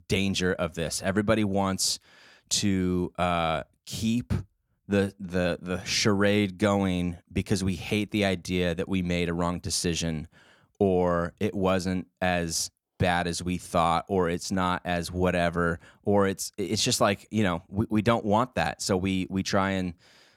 danger of this. Everybody wants to uh, keep the the the charade going because we hate the idea that we made a wrong decision, or it wasn't as bad as we thought, or it's not as whatever, or it's it's just like you know we we don't want that. So we we try and